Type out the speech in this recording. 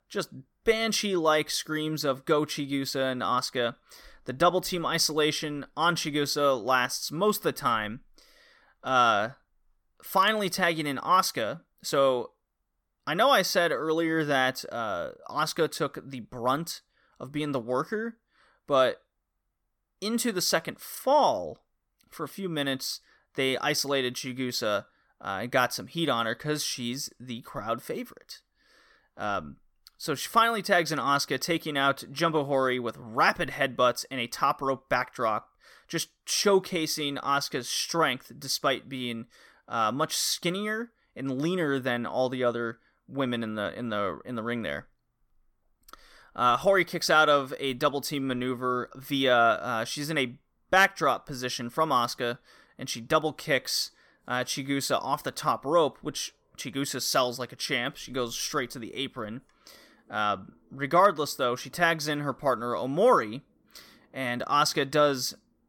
just banshee-like screams of Gochigusa and Asuka. The double-team isolation on Chigusa lasts most of the time, uh, finally tagging in Asuka. So, I know I said earlier that uh, Asuka took the brunt of being the worker, but into the second fall, for a few minutes, they isolated Chigusa uh, and got some heat on her, because she's the crowd favorite. Um... So she finally tags in Asuka, taking out Jumbo Hori with rapid headbutts and a top rope backdrop, just showcasing Asuka's strength despite being uh, much skinnier and leaner than all the other women in the in the, in the the ring there. Uh, Hori kicks out of a double team maneuver via. Uh, she's in a backdrop position from Asuka, and she double kicks uh, Chigusa off the top rope, which Chigusa sells like a champ. She goes straight to the apron. Uh, regardless though, she tags in her partner Omori, and Asuka does